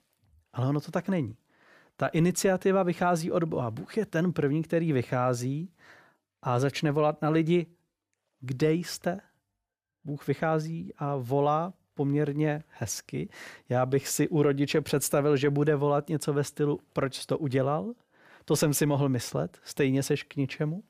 Ale ono to tak není. Ta iniciativa vychází od Boha. Bůh je ten první, který vychází a začne volat na lidi, kde jste. Bůh vychází a volá poměrně hezky. Já bych si u rodiče představil, že bude volat něco ve stylu: Proč jsi to udělal? To jsem si mohl myslet, stejně seš k ničemu,